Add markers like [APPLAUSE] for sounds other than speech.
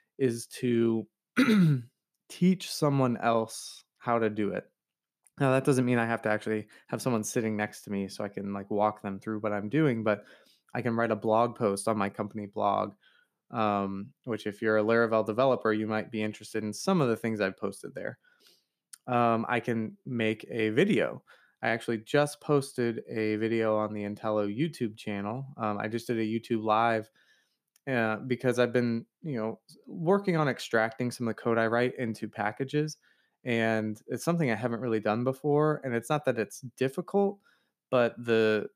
is to [CLEARS THROAT] teach someone else how to do it. Now that doesn't mean I have to actually have someone sitting next to me so I can like walk them through what I'm doing, but. I can write a blog post on my company blog, um, which, if you're a Laravel developer, you might be interested in some of the things I've posted there. Um, I can make a video. I actually just posted a video on the Intello YouTube channel. Um, I just did a YouTube live uh, because I've been, you know, working on extracting some of the code I write into packages, and it's something I haven't really done before. And it's not that it's difficult. But the